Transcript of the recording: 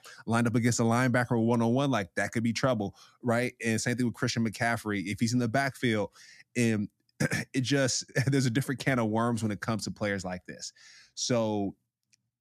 lined up against a linebacker one on one. Like, that could be trouble, right? And same thing with Christian McCaffrey. If he's in the backfield, and – it just there's a different can of worms when it comes to players like this. So